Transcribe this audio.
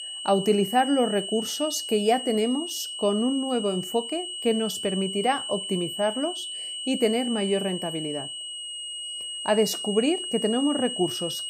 a utilizar los recursos que ya tenemos con un nuevo enfoque que nos permitirá optimizarlos y tener mayor rentabilidad. A descubrir que tenemos recursos